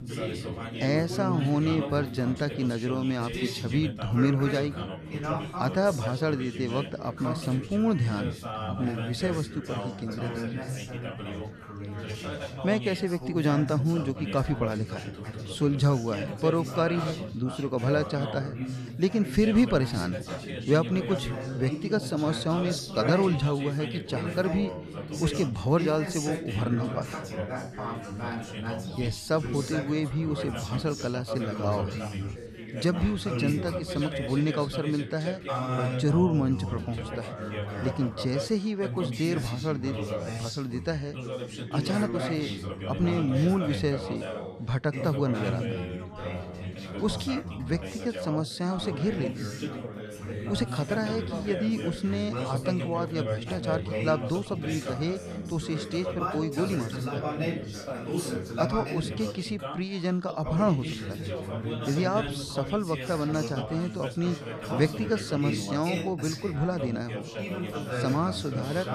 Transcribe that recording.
ऐसा होने पर जनता की नज़रों में आपकी छवि धूमिल हो जाएगी अतः भाषण देते वक्त अपना संपूर्ण ध्यान अपनी विषय वस्तु पर ही केंद्रित रखिए मैं कैसे ऐसे व्यक्ति को जानता हूँ जो कि काफ़ी पढ़ा लिखा है सुलझा हुआ है परोपकारी है दूसरों का भला चाहता है लेकिन फिर भी परेशान है वह अपनी कुछ व्यक्तिगत समस्याओं में इस कदर उलझा हुआ है कि चाहकर भी उसके भंवर जाल से वो उभर नहीं पाता यह सब होते हुए भी उसे भाषण कला से लगाव है जब भी उसे जनता के समक्ष बोलने का अवसर मिलता है वह जरूर मंच पर पहुंचता है लेकिन जैसे ही वह कुछ देर भाषण दे भाषण देता है अचानक उसे अपने मूल विषय से भटकता हुआ नजर आता है उसकी व्यक्तिगत समस्याएं उसे घेर लेती हैं उसे खतरा है कि यदि उसने आतंकवाद या भ्रष्टाचार के खिलाफ दो शब्द भी कहे तो उसे स्टेज पर कोई गोली मार सकता है अथवा उसके किसी प्रियजन का अपहरण हो सकता है यदि आप सफल वक्ता बनना चाहते हैं तो अपनी व्यक्तिगत समस्याओं को बिल्कुल भुला देना होगा समाज सुधारक